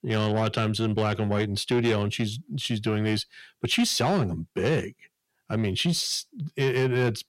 You know a lot of times in black and white in studio and she's she's doing these but she's selling them big i mean she's it, it, it's